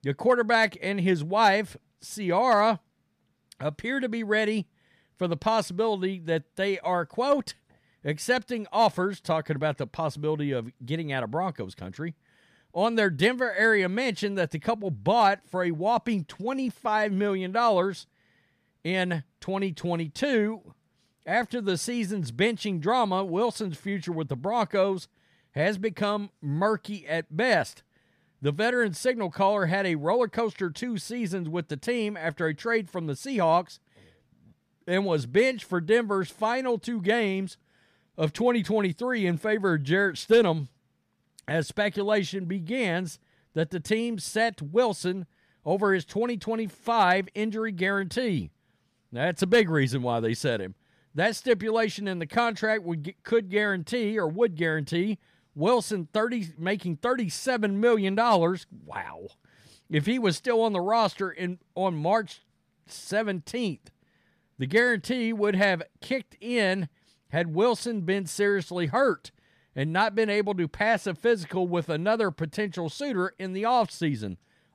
the quarterback and his wife Ciara appear to be ready for the possibility that they are quote accepting offers talking about the possibility of getting out of broncos country on their denver area mansion that the couple bought for a whopping twenty five million dollars in 2022 after the season's benching drama wilson's future with the broncos has become murky at best the veteran signal caller had a roller coaster two seasons with the team after a trade from the seahawks and was benched for denver's final two games of 2023 in favor of jarrett stenham as speculation begins that the team set wilson over his 2025 injury guarantee now, that's a big reason why they set him that stipulation in the contract would could guarantee or would guarantee wilson thirty making $37 million wow if he was still on the roster in, on march 17th the guarantee would have kicked in had Wilson been seriously hurt and not been able to pass a physical with another potential suitor in the offseason.